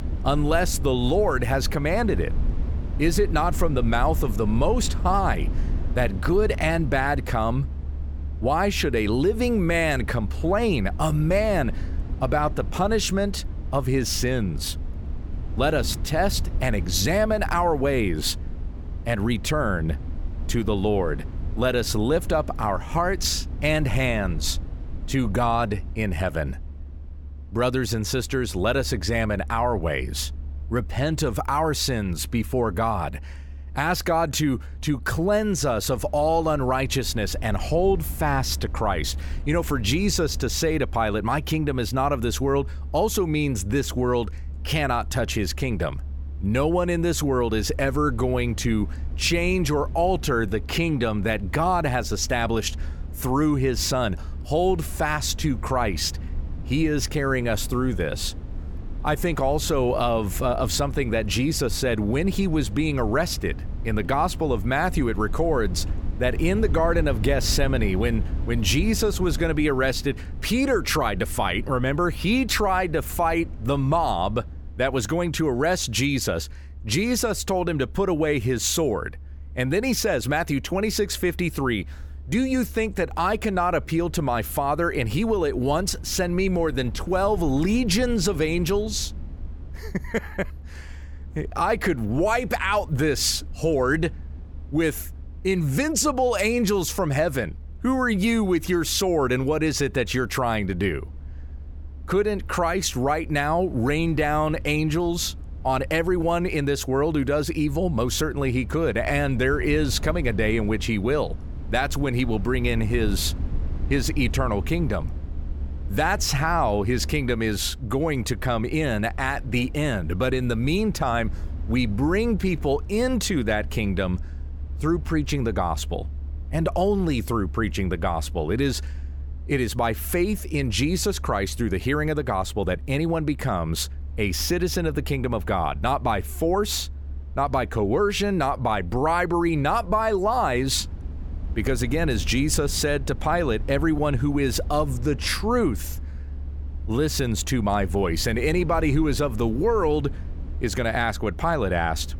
unless the Lord has commanded it is it not from the mouth of the most high that good and bad come why should a living man complain a man about the punishment of his sins let us test and examine our ways and return to the Lord let us lift up our hearts and hands to God in heaven. Brothers and sisters, let us examine our ways, repent of our sins before God, ask God to, to cleanse us of all unrighteousness and hold fast to Christ. You know, for Jesus to say to Pilate, My kingdom is not of this world, also means this world cannot touch His kingdom. No one in this world is ever going to change or alter the kingdom that God has established through his son hold fast to Christ he is carrying us through this I think also of uh, of something that Jesus said when he was being arrested in the gospel of Matthew it records that in the garden of Gethsemane when when Jesus was going to be arrested Peter tried to fight remember he tried to fight the mob that was going to arrest Jesus Jesus told him to put away his sword and then he says Matthew 26 53 do you think that I cannot appeal to my Father and he will at once send me more than 12 legions of angels? I could wipe out this horde with invincible angels from heaven. Who are you with your sword and what is it that you're trying to do? Couldn't Christ right now rain down angels on everyone in this world who does evil? Most certainly he could, and there is coming a day in which he will. That's when he will bring in his his eternal kingdom. That's how his kingdom is going to come in at the end. But in the meantime, we bring people into that kingdom through preaching the gospel and only through preaching the gospel. It It is by faith in Jesus Christ through the hearing of the gospel that anyone becomes a citizen of the kingdom of God, not by force, not by coercion, not by bribery, not by lies. Because again, as Jesus said to Pilate, everyone who is of the truth listens to my voice and anybody who is of the world is going to ask what Pilate asked,